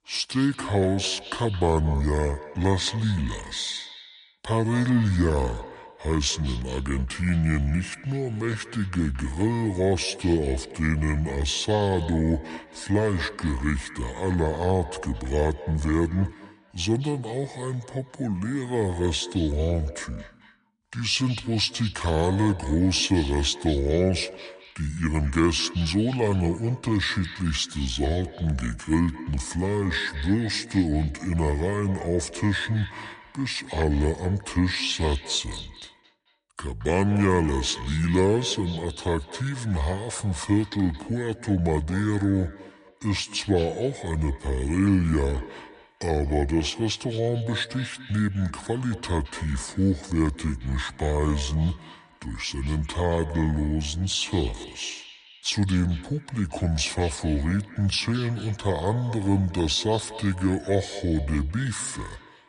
Steakhouse Cabana Las Lilas Parilla heißen in Argentinien nicht nur mächtige Grillroste, auf denen Asado, Fleischgerichte aller Art gebraten werden, sondern auch ein populärer Restauranttyp. Dies sind rustikale große Restaurants, die ihren Gästen so lange unterschiedlichste Sorten gegrillten Fleisch, Würste und Innereien auftischen, bis alle am Tisch satt sind. Cabana las Lilas im attraktiven Hafenviertel Puerto Madero ist zwar auch eine Parilla, aber das Restaurant besticht neben qualitativ hochwertigen Speisen durch seinen tadellosen Service. Zu den Publikumsfavoriten zählen unter anderem das saftige Ojo de Bife,